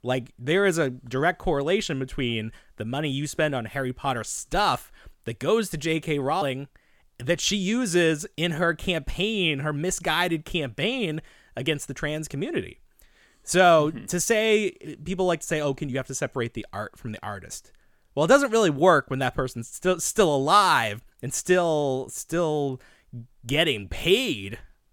Like there is a direct correlation between the money you spend on Harry Potter stuff that goes to J.K. Rowling that she uses in her campaign, her misguided campaign against the trans community so to say people like to say, oh, can you have to separate the art from the artist? well, it doesn't really work when that person's still still alive and still still getting paid